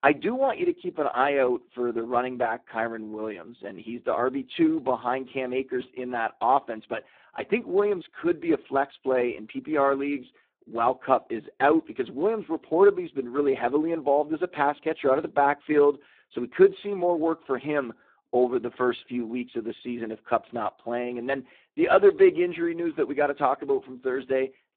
I do want you to keep an eye out for the running back, Kyron Williams. And he's the RB2 behind Cam Akers in that offense. But I think Williams could be a flex play in PPR leagues while Cup is out because Williams reportedly has been really heavily involved as a pass catcher out of the backfield. So we could see more work for him over the first few weeks of the season if Cup's not playing. And then the other big injury news that we got to talk about from Thursday.